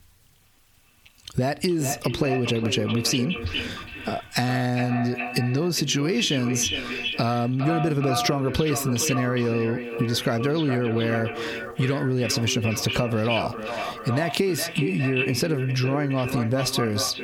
That is a play which I, which I, we've seen, uh, and in those situations, um, you're in a bit of a bit stronger place than the scenario we described earlier, where you don't really have sufficient funds to cover at all. In that case, you, you're instead of drawing off the investors